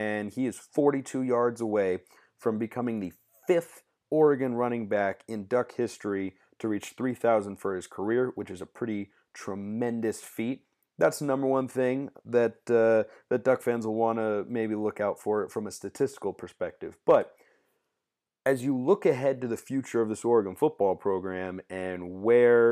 he is 42 yards away from becoming the fifth Oregon running back in Duck history. To reach 3,000 for his career, which is a pretty tremendous feat. That's the number one thing that, uh, that Duck fans will want to maybe look out for it from a statistical perspective. But as you look ahead to the future of this Oregon football program and where